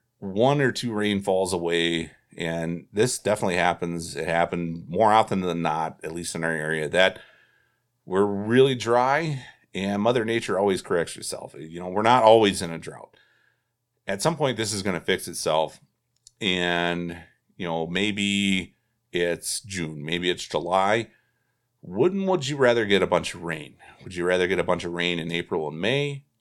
one or two rainfalls away. And this definitely happens. It happened more often than not, at least in our area, that we're really dry and Mother Nature always corrects herself. You know, we're not always in a drought. At some point, this is going to fix itself. And, you know, maybe it's June, maybe it's July. Wouldn't would you rather get a bunch of rain? Would you rather get a bunch of rain in April and May?